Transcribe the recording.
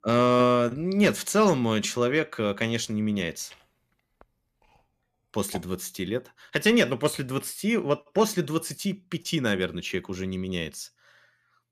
а, нет, в целом человек, конечно, не меняется. После 20 лет. Хотя нет, но ну после 20, вот после 25, наверное, человек уже не меняется.